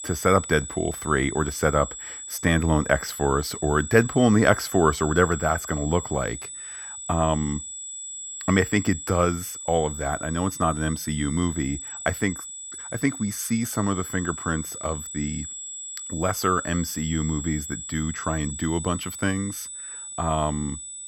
to set up deadpool 3 or to set up standalone x-force or deadpool in the x-force or whatever that's going to look like um i mean i think it does all of that i know it's not an mcu movie i think i think we see some of the fingerprints of the lesser mcu movies that do try and do a bunch of things. Um,